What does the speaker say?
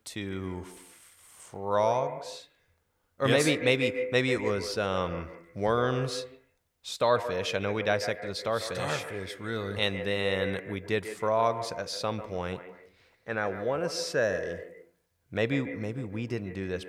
to f- frogs. Or yes. maybe, maybe, maybe it was um, worms, starfish. I know we dissected a starfish. Starfish, really. And then we did frogs at some point. And I wanna say, maybe, maybe we didn't do this,